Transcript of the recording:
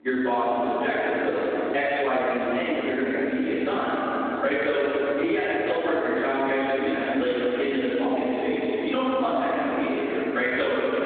your boss's objectives of x y z things that you're going to need to get done right so yes it's still part of your job yes you're doing that but like in the consulting space you don't want that kind of behavior right so yeah.